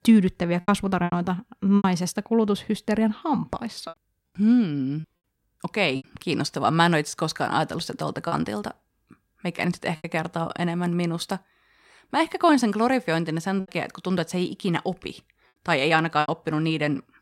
tyydyttäviä kasvutarinoita naisesta kulutushysterian hampaissa. Hmm. Okei, okay. kiinnostavaa. Mä en ole itse koskaan ajatellut sitä tuolta kantilta, mikä nyt ehkä kertoo enemmän minusta. Mä ehkä koin sen glorifiointina sen takia, että kun tuntuu, että se ei ikinä opi, tai ei ainakaan oppinut niiden